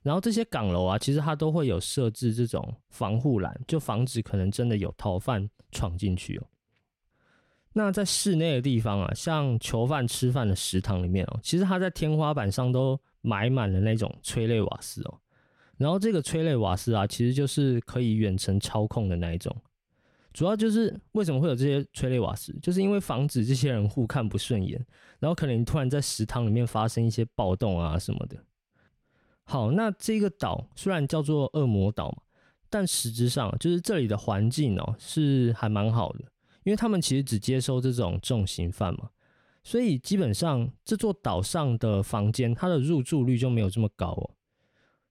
然后这些岗楼啊，其实它都会有设置这种防护栏，就防止可能真的有逃犯闯进去哦。那在室内的地方啊，像囚犯吃饭的食堂里面哦，其实它在天花板上都埋满了那种催泪瓦斯哦。然后这个催泪瓦斯啊，其实就是可以远程操控的那一种。主要就是为什么会有这些吹泪瓦斯，就是因为防止这些人互看不顺眼，然后可能突然在食堂里面发生一些暴动啊什么的。好，那这个岛虽然叫做恶魔岛嘛，但实质上就是这里的环境哦、喔、是还蛮好的，因为他们其实只接收这种重刑犯嘛，所以基本上这座岛上的房间它的入住率就没有这么高哦、喔